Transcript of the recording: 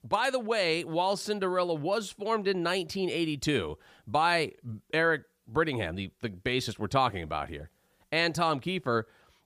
By the way, while Cinderella was formed in 1982 by Eric. Brittingham, the, the bassist we're talking about here, and Tom Kiefer,